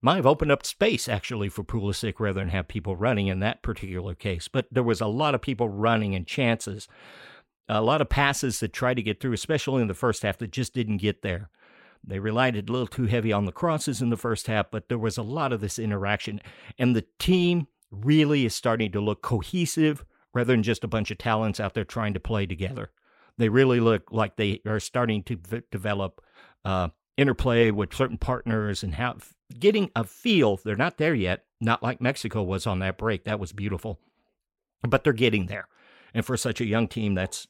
Might have opened up space, actually, for Pulisic rather than have people running in that particular case. But there was a lot of people running and chances, a lot of passes that tried to get through, especially in the first half, that just didn't get there. They relied a little too heavy on the crosses in the first half, but there was a lot of this interaction. And the team really is starting to look cohesive rather than just a bunch of talents out there trying to play together. They really look like they are starting to develop uh, interplay with certain partners and have, getting a feel. They're not there yet, not like Mexico was on that break. That was beautiful. But they're getting there. And for such a young team that's